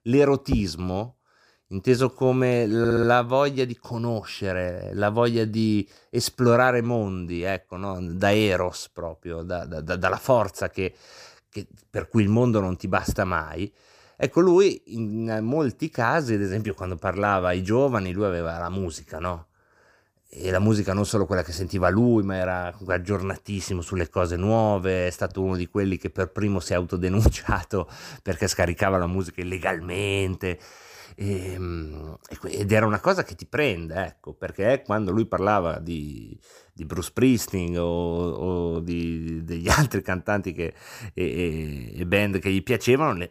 l'erotismo, inteso come la voglia di conoscere, la voglia di esplorare mondi, ecco, no? da eros proprio, da, da, da, dalla forza che, che per cui il mondo non ti basta mai. Ecco lui in molti casi, ad esempio quando parlava ai giovani, lui aveva la musica, no? E la musica non solo quella che sentiva lui, ma era aggiornatissimo sulle cose nuove, è stato uno di quelli che per primo si è autodenunciato perché scaricava la musica illegalmente. E, ed era una cosa che ti prende, ecco, perché quando lui parlava di, di Bruce Priesting o, o di, degli altri cantanti che, e, e, e band che gli piacevano